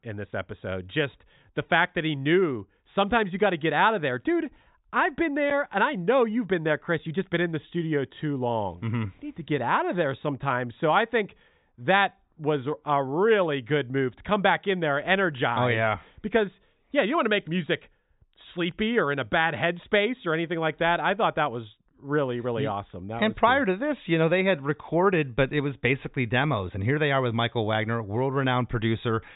in this episode. Just the fact that he knew sometimes you got to get out of there, dude. I've been there and I know you've been there, Chris. You've just been in the studio too long. Mm-hmm. need to get out of there sometimes. So I think that was a really good move to come back in there energized. Oh, yeah. Because, yeah, you don't want to make music sleepy or in a bad headspace or anything like that. I thought that was really really yeah. awesome that and was prior cool. to this you know they had recorded but it was basically demos and here they are with Michael Wagner world-renowned producer